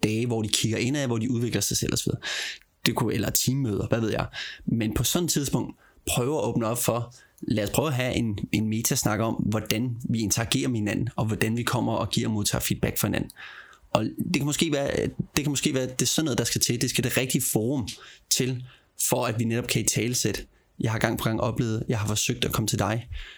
dage, hvor de kigger indad, hvor de udvikler sig selv osv det kunne, eller teammøder, hvad ved jeg. Men på sådan et tidspunkt, prøve at åbne op for, lad os prøve at have en, en snak om, hvordan vi interagerer med hinanden, og hvordan vi kommer og giver og modtager feedback fra hinanden. Og det kan, måske være, det kan måske være, det er sådan noget, der skal til, det skal det rigtige forum til, for at vi netop kan i talesæt. Jeg har gang på gang oplevet, jeg har forsøgt at komme til dig,